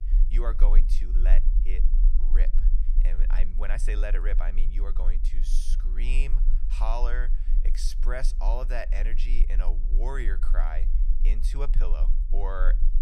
you are going to let it rip. And I'm, when I say let it rip, I mean you are going to scream, holler, express all of that energy in a warrior cry into a pillow or